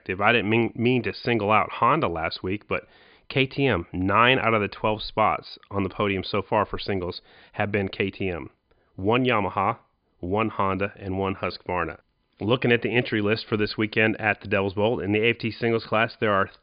I didn't mean, mean to single out Honda last week, but KTM, nine out of the 12 spots on the podium so far for singles have been KTM one Yamaha, one Honda, and one Husqvarna looking at the entry list for this weekend at the devil's bolt in the aft singles class there are